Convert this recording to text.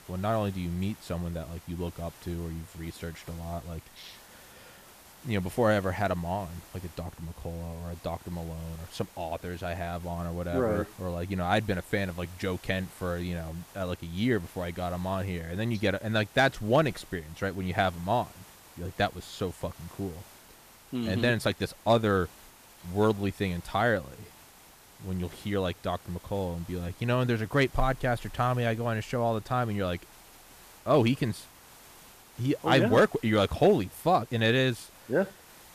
When not only do you meet someone that like you look up to or you've researched a lot, like you know, before I ever had them on, like a Doctor McCullough or a Doctor Malone or some authors I have on or whatever, right. or like you know, I'd been a fan of like Joe Kent for you know like a year before I got him on here, and then you get it. and like that's one experience, right? When you have them on. You're like that was so fucking cool mm-hmm. and then it's like this other worldly thing entirely when you'll hear like dr mccall and be like you know and there's a great podcaster tommy i go on a show all the time and you're like oh he can he oh, i yeah. work with, you're like holy fuck and it is yeah